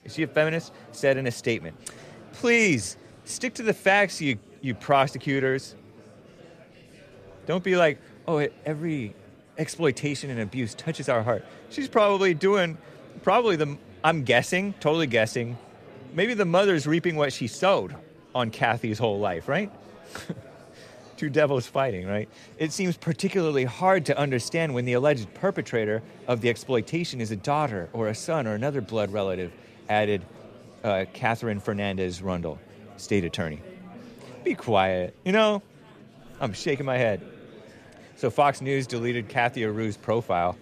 is she a feminist said in a statement please stick to the facts you you prosecutors don't be like oh every exploitation and abuse touches our heart she's probably doing probably the I'm guessing totally guessing maybe the mother's reaping what she sowed on Kathy's whole life right Two devils fighting, right? It seems particularly hard to understand when the alleged perpetrator of the exploitation is a daughter or a son or another blood relative, added uh, Catherine Fernandez Rundle, state attorney. Be quiet. You know, I'm shaking my head. So Fox News deleted Kathy Aru's profile.